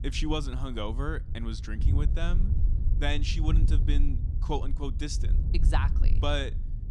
If she wasn't hungover and was drinking with them, then she wouldn't have been quote unquote distant. Exactly. But.